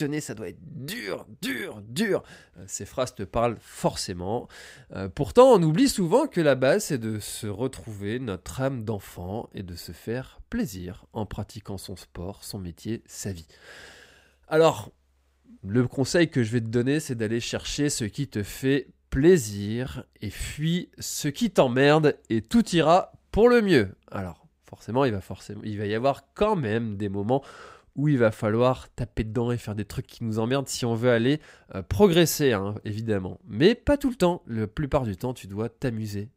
ça doit être dur, dur, dur. Euh, ces phrases te parlent forcément. Euh, pourtant, on oublie souvent que la base, c'est de se retrouver notre âme d'enfant et de se faire plaisir en pratiquant son sport, son métier, sa vie. Alors, le conseil que je vais te donner, c'est d'aller chercher ce qui te fait plaisir et fuis ce qui t'emmerde et tout ira pour le mieux. Alors. Forcément il, va forcément, il va y avoir quand même des moments où il va falloir taper dedans et faire des trucs qui nous emmerdent si on veut aller progresser, hein, évidemment. Mais pas tout le temps. La plupart du temps, tu dois t'amuser.